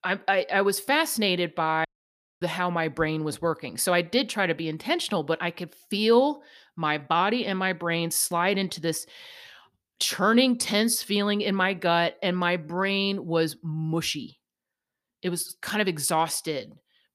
I, I i was fascinated by the how my brain was working so i did try to be intentional but i could feel my body and my brain slide into this Churning, tense feeling in my gut, and my brain was mushy. It was kind of exhausted